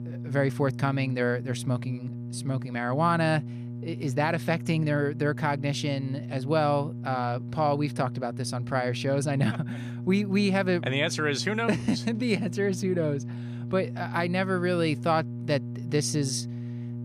very forthcoming. They're they're smoking smoking marijuana. Is that affecting their their cognition as well, uh, Paul? We've talked about this on prior shows. I know we we have a and the answer is who knows. the answer is who knows. But I never really thought that this is